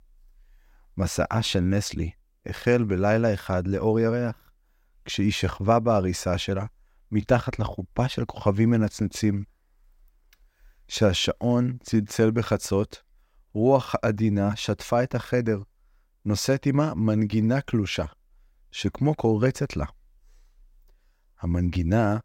מסעה של נסלי החל בלילה אחד לאור ירח, כשהיא שכבה בעריסה שלה, מתחת לחופה של כוכבים מנצנצים. כשהשעון צלצל בחצות, רוח עדינה שטפה את החדר. נושאת עמה מנגינה קלושה, שכמו קורצת לה. המנגינה